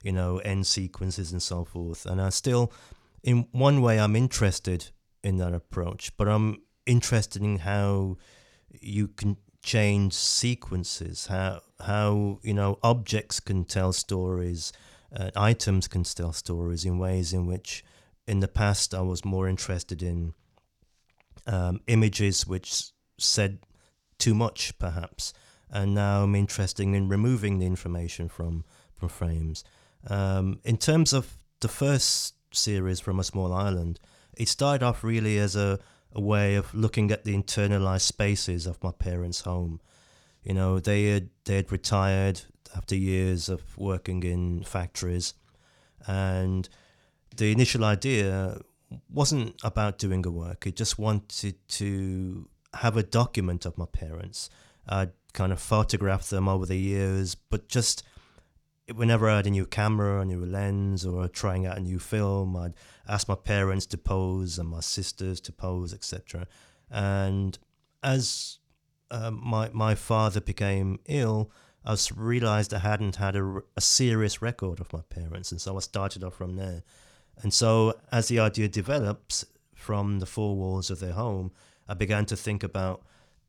you know end sequences and so forth and I still in one way I'm interested in that approach but I'm interested in how you can change sequences how how you know objects can tell stories uh, items can tell stories in ways in which in the past I was more interested in um, images which said too much perhaps and now i'm interested in removing the information from, from frames um, in terms of the first series from a small island it started off really as a, a way of looking at the internalised spaces of my parents home you know they had, they had retired after years of working in factories and the initial idea wasn't about doing a work it just wanted to have a document of my parents. I'd kind of photograph them over the years, but just whenever I had a new camera, a new lens or trying out a new film, I'd ask my parents to pose and my sisters to pose, etc. and as uh, my my father became ill, I realized I hadn't had a a serious record of my parents and so I started off from there. And so as the idea develops from the four walls of their home, i began to think about